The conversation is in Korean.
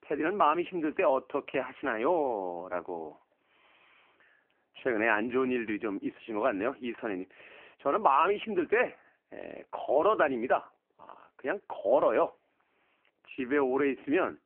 테디는 마음이 힘들 때 어떻게 하시나요라고 최근에 안 좋은 일들이 좀 있으신 것 같네요 이 선해님 저는 마음이 힘들 때 걸어 다닙니다. 아, 그냥 걸어요. 집에 오래 있으면,